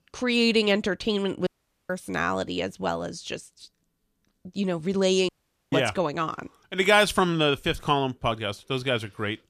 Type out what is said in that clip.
creating entertainment with personality as well as just, you know, relaying what's yeah. going on. And the guys from the Fifth Column podcast, those guys are great.